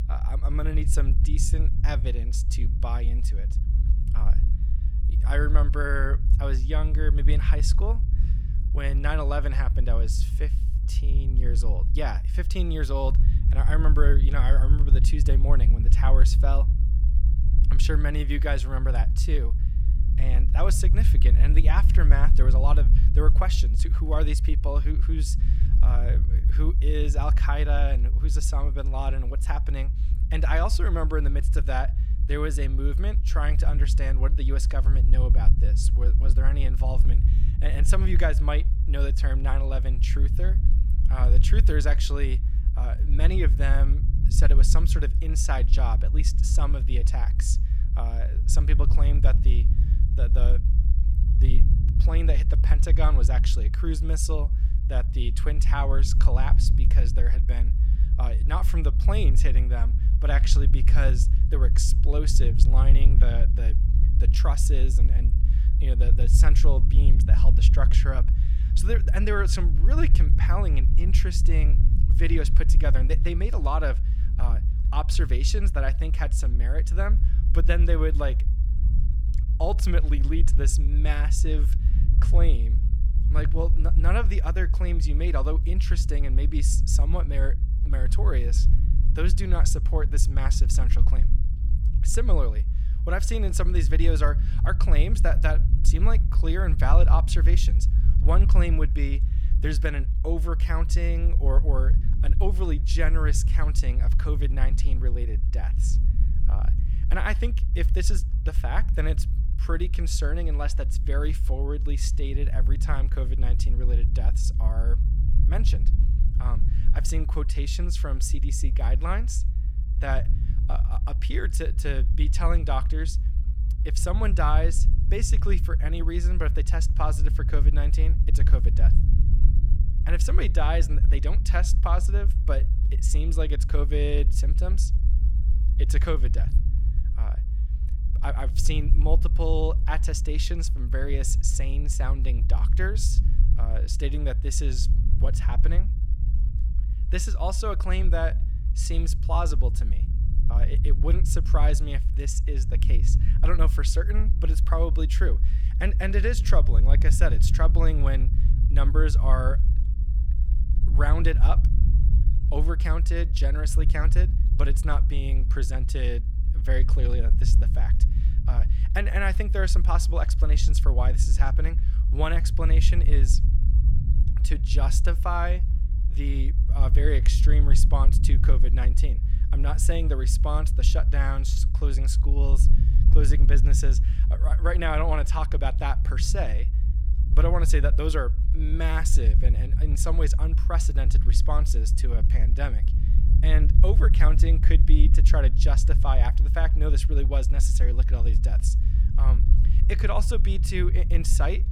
uh, I'm gonna need some decent evidence to buy into it. Uh, i remember i was younger maybe in high school when 9-11 happened i was 15 years old yeah 15 years old and i remember you know i remember the tuesday morning when the towers fell i'm sure many of you guys remember that too and that was significant and in the aftermath there was a lot of there were questions who are these people Who who's, uh, who is al-qaeda and who's osama bin laden and what's happening and i also remember in the midst of that there was a movement trying to understand what did the U.S. government know about this? Was, was there any involvement? And, and some of you guys might know the term "9/11 truther." Uh, the truthers actually, uh, many of them said it was some sort of inside job. At least some of the attacks. Uh, some people claimed that the, the the the plane that hit the Pentagon was actually a cruise missile. That the Twin Towers collapsed because there had been. Uh, not from the planes hitting them, but actually because there were explosives lining the the the trusses and and you know the the central beams that held the structure up. So there and there were some really compelling and interesting videos put together, and they, they made a lot of uh, observations that I think had some merit to them. But then they would like ultimately lead to this massive claim. I'm like, well, n- none of the other claims you made, although interesting and maybe somewhat merit. Meritorious, those do not support this massive central claim. Similarly, what I've seen in some of these videos are are claims that that seem like clear and valid observations. One claim would be there's been an overcounting or or an overly generous counting of covid nineteen related deaths. Uh, and I think if this is the fact, then it's pretty concerning unless that's very forwardly stated every time covid nineteen related deaths are mentioned. Um, I've seen quotations from CDC guidelines that uh, appear to, to be telling doctors if someone dies basically for any reason, but if they test positive for COVID 19, it's a COVID death. And if somebody dies and they don't test positive, but it seems like it's COVID symptoms, it's a COVID death. Uh, I've seen multiple attestations from various sane sounding doctors uh, stating that this is what's happening. This is also a claim that seems plausible to me. Uh, it, it wouldn't surprise me if this is the case. I don't know for certain, but it's probably true. And and it is troubling. Like I said, it's troubling when numbers are rounded up, overcounted, generously counted, but it's not being presented very clearly that this is the fact. Uh, and And I think there are some possible explanations for why this is happening. One explanation is to justify, the uh, very extreme response to COVID 19. I'm not saying the response, the shutdowns, closing schools, closing businesses. Uh, right, right now, I don't want to talk about that per se, but I want to say that those are massive and, and in some ways unprecedented responses to a pandemic. And overcounting could be to try to justify after the fact, no, this really was necessary. Look at all these deaths. Um, it could also be to incite